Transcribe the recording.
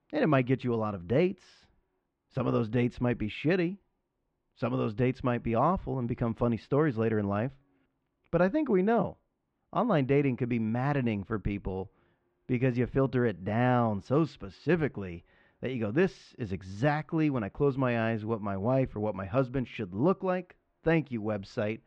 And it might get you a lot of dates. Some of those dates might be shitty. Some of those dates might be awful and become funny stories later in life. But I think we know. Online dating could be maddening for people because you filter it down so specifically that you go, "This is exactly when I close my eyes what my wife or what my husband should look like." Thank you website.